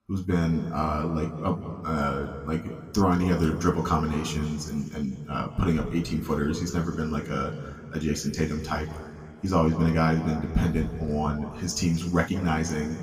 Who's been uh, like a uh, uh, like throwing together dribble combinations and and uh, putting up eighteen footers? He's never been like a, a Jason Tatum type. He's always been a guy who's been dependent on his teams recognizing